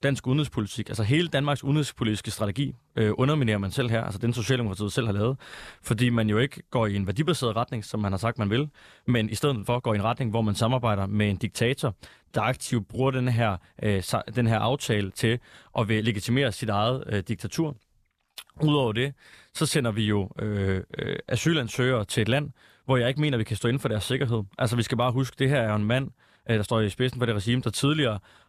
dansk udenrigspolitik, altså hele Danmarks udenrigspolitiske strategi, øh, underminerer man selv her, altså den Socialdemokratiet selv har lavet, fordi man jo ikke går i en værdibaseret retning, som man har sagt, man vil, men i stedet for går i en retning, hvor man samarbejder med en diktator, der aktivt bruger den her, øh, sa- her aftale til at legitimere sit eget øh, diktatur. Udover det, så sender vi jo øh, asylansøgere til et land, hvor jeg ikke mener, at vi kan stå ind for deres sikkerhed. Altså vi skal bare huske, at det her er en mand, øh, der står i spidsen for det regime, der tidligere